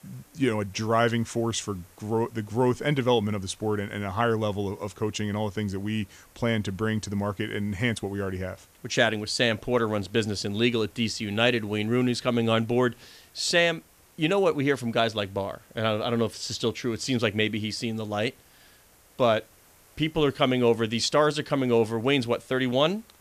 you know a driving force for gro- the growth and development of the sport and, and a higher level of, of coaching and all the things that we plan to bring to the market and enhance what we already have we're chatting with Sam Porter runs business and legal at DC United Wayne Rooney's coming on board Sam you know what we hear from guys like Barr and I don't, I don't know if this is still true it seems like maybe he's seen the light but people are coming over these stars are coming over Wayne's what 31